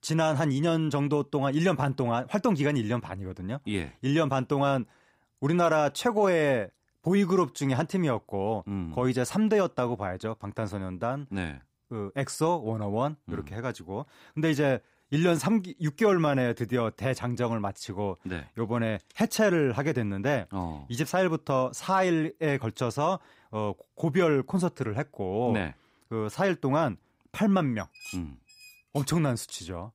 지난 한 2년 정도 동안, 1년 반 동안 활동 기간이 1년 반이거든요. 예. 1년 반 동안 우리나라 최고의 보이그룹 중에 한 팀이었고, 음. 거의 이제 3대였다고 봐야죠. 방탄소년단, 네. 그 엑소, 원어원 음. 이렇게 해가지고. 근데 이제 1년 3, 6개월 만에 드디어 대장정을 마치고, 네. 이번에 해체를 하게 됐는데, 24일부터 어. 4일에 걸쳐서 고별 콘서트를 했고, 네. 그 4일 동안 8만 명. 음. 엄청난 수치죠.